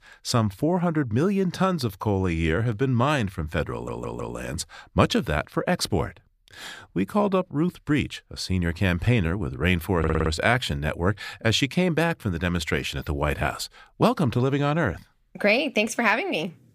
some 400 million tons of coal a year have been mined from federal lands, much of that for export. We called up Ruth Breach, a senior campaigner with Rainforest Action Network, as she came back from the demonstration at the White House. Welcome to Living on Earth. Great. Thanks for having me.